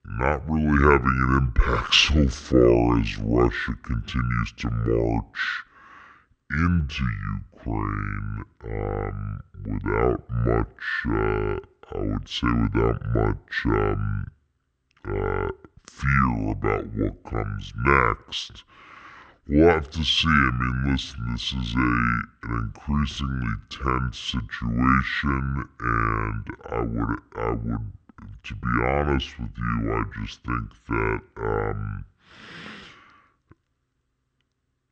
not really having an impact so far as Russia continues to march. Into Ukraine, um, without much, uh, I would say, without much um, uh, fear about what comes next, we'll have to see. I mean, listen, this is a an increasingly tense situation, and I would, I would, to be honest with you, I just think that um,